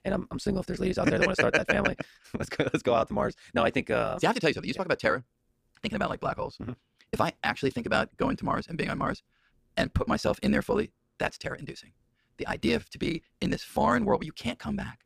And I'm I'm single. If there's ladies out there that want to start that family. let's go let's go out to Mars no I think uh, see I have to tell you something you yeah. spoke about terror, thinking about like black holes mm-hmm. if I actually think about going to Mars and being on Mars and put myself in there fully that's terror inducing the idea of to be in this foreign world where you can't come back